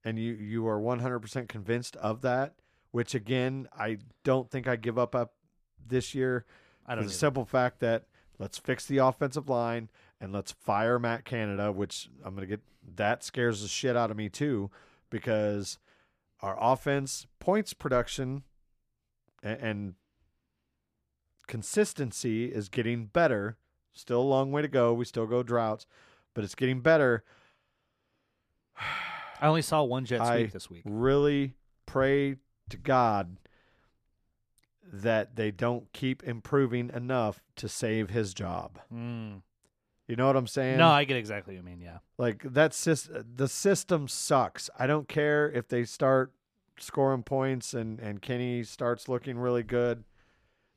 and you, you are 100% convinced of that, which again, i don't think i give up, up this year. I don't the simple it. fact that let's fix the offensive line and let's fire matt canada, which i'm going to get that scares the shit out of me too, because our offense, points production, and, and consistency is getting better. still a long way to go. we still go droughts, but it's getting better. I only saw one Jets I week this week. really pray to God that they don't keep improving enough to save his job. Mm. You know what I'm saying? No, I get exactly what you mean, yeah. Like, that's just, uh, the system sucks. I don't care if they start scoring points and, and Kenny starts looking really good